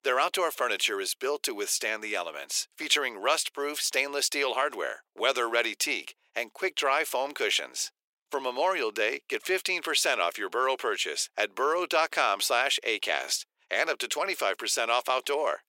Their outdoor furniture is built to withstand the elements, featuring rust-proof stainless steel hardware, weather-ready teak, and quick-dry foam cushions. For Memorial Day, get 15% off your Burrow purchase at burrow.com acast and up to 25% off outdoor.